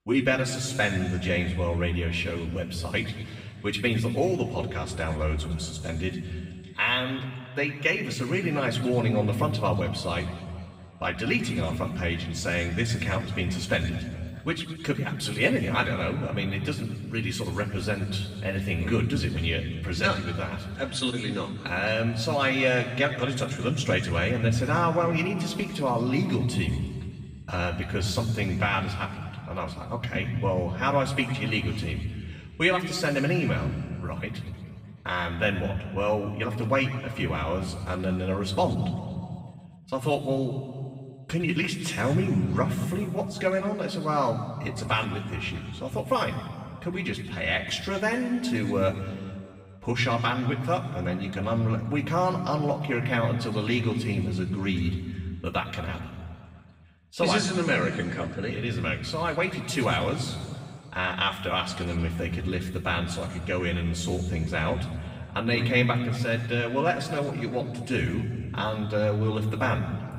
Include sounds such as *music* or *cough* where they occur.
We better suspend the James Well Radio Show website, which means that all the podcast downloads were suspended. And they gave us a really nice warning on the front of our website by deleting our front page and saying this account has been suspended which could be absolutely anything i don't know i mean it doesn't really sort of represent anything mm. good does it when you're presented no, with that absolutely not um, so i uh, got in touch with them straight away and they said ah oh, well mm. you need to speak to our legal team uh, because something bad has happened and i was like okay *laughs* well how do i speak to your legal team well you'll have to send him an email right and then what? Well, you'll have to wait a few hours and then they'll respond. So I thought, well, can you at least tell me roughly what's going on? I said, well, it's a bandwidth issue. So I thought, fine. Can we just pay extra then to uh, push our bandwidth up? And then you can, unreli- we can't unlock your account until the legal team has agreed that that can happen. So this I- is an American company. It is American. So I waited two hours uh, after asking them if they could lift the ban so I could go in and sort things out. And they mm. came back and said, uh, "Well, let us know what you want to do, and uh, we'll lift the ban."